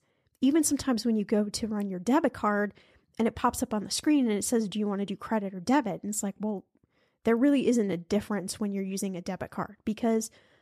Even sometimes when you go to run your debit card and it pops up on the screen and it says, Do you want to do credit or debit? And it's like, Well, there really isn't a difference when you're using a debit card because